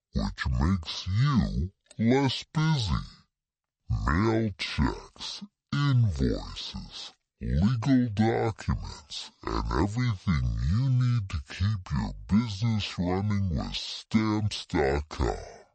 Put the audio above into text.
which makes you less busy. Mail checks, invoices, legal documents, and everything you need to keep your business running with Stamps.com